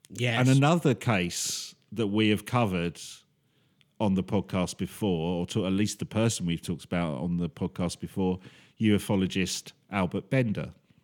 Yes, and another case that we have covered on the podcast before, or to at least the person we've talked about on the podcast before, ufologist Albert Bender,